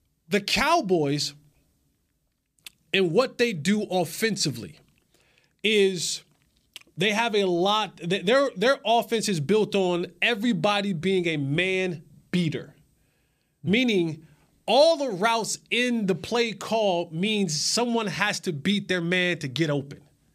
The Cowboys and what they do offensively is. They have a lot. Their, their offense is built on everybody being a man beater, mm-hmm. meaning all the routes in the play call means someone has to beat their man to get open.